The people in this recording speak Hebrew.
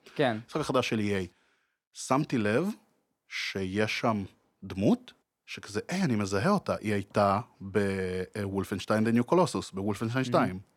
כן. משחק החדש של EA. שמתי לב, שיש שם דמות שכזה, איי, אני מזהה אותה. היא הייתה בוולפנשטיין בניו קולוסוס, בוולפנשטיין